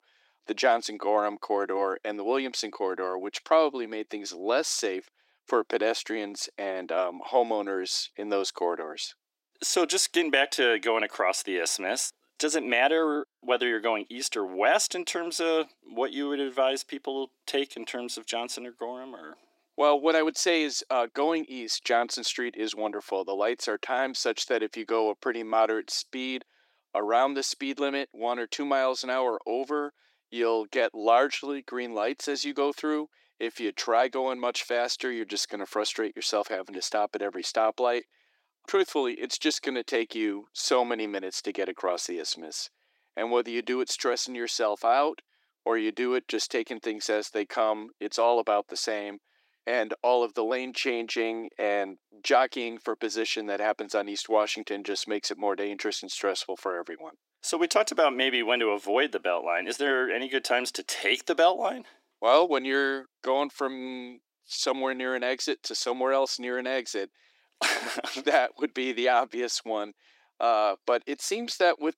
the Johnson Gorham corridor and the Williamson corridor, which probably made things less safe for pedestrians and um, homeowners in those corridors. So, just getting back to going across the SMS. Does it matter whether you're going east or west in terms of what you would advise people take in terms of Johnson or Gorham? Or well, what I would say is, uh, going east, Johnson Street is wonderful. The lights are timed such that if you go a pretty moderate speed around the speed limit, one or two miles an hour over, you'll get largely green lights as you go through. If you try going much faster, you're just going to frustrate yourself having to stop at every stoplight. Truthfully, it's just going to take you so many minutes to get across the isthmus. And whether you do it stressing yourself out or you do it just taking things as they come, it's all about the same. And all of the lane changing and jockeying for position that happens on East Washington just makes it more dangerous and stressful for everyone. So we talked about maybe when to avoid the Beltline. Is there any good times to take the Beltline? Well, when you're going from somewhere near an exit to somewhere else near an exit, that would be the obvious one, uh, but it seems that with